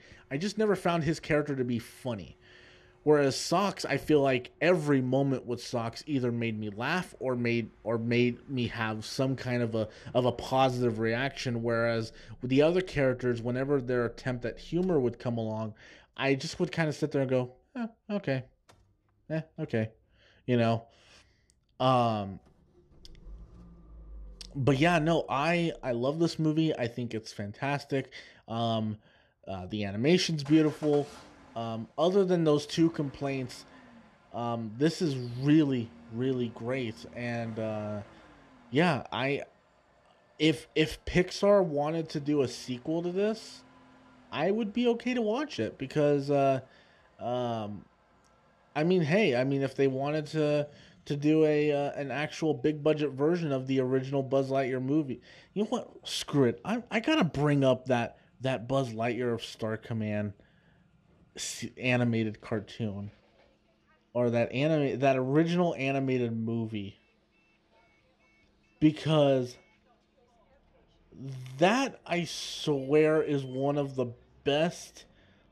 i just never found his character to be funny whereas socks i feel like every moment with socks either made me laugh or made or made me have some kind of a of a positive reaction whereas with the other characters whenever their attempt at humor would come along i just would kind of sit there and go eh, okay eh, okay you know um but yeah no i i love this movie i think it's fantastic um uh, the animation's beautiful um other than those two complaints um this is really really great and uh yeah i if if pixar wanted to do a sequel to this i would be okay to watch it because uh um i mean hey i mean if they wanted to to do a uh, an actual big budget version of the original Buzz Lightyear movie, you know what? Screw it. I I gotta bring up that that Buzz Lightyear of Star Command animated cartoon, or that anime that original animated movie because that I swear is one of the best